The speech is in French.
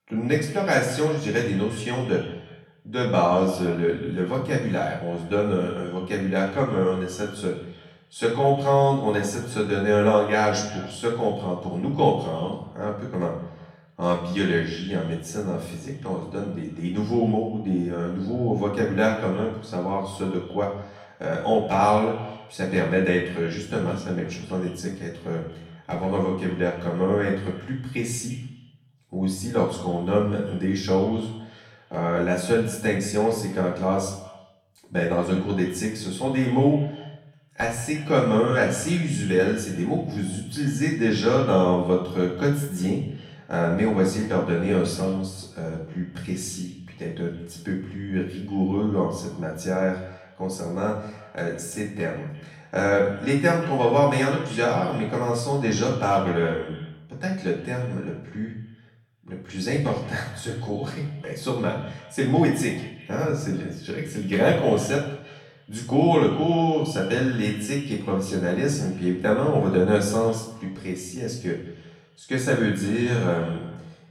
Une exploration, je dirais, des notions de, de base, le, le vocabulaire. On se donne un, un vocabulaire commun, on essaie de se, se comprendre, on essaie de se donner un langage pour se comprendre, pour nous comprendre, hein, un peu comme en, en biologie, en médecine, en physique, on se donne des, des nouveaux mots, des, un nouveau vocabulaire commun pour savoir ce de quoi euh, on parle. Puis ça permet d'être justement, c'est la même chose en éthique, être, avoir un vocabulaire commun, être plus précis aussi lorsqu'on nomme des choses. Euh, la seule distinction, c'est qu'en classe, ben, dans un cours d'éthique, ce sont des mots assez communs, assez usuels, c'est des mots que vous utilisez déjà dans votre quotidien, euh, mais on va essayer de leur donner un sens euh, plus précis, puis d'être un petit peu plus rigoureux en cette matière concernant euh, ces termes. Euh, les termes qu'on va voir, il ben, y en a plusieurs, mais commençons déjà par le... peut-être le terme le plus... Le plus important de ce cours, et bien sûrement, c'est le mot éthique. Hein? C'est le, je dirais que c'est le grand concept du cours. Le cours s'appelle Éthique et professionnalisme. Puis évidemment, on va donner un sens plus précis à ce que, ce que ça veut dire,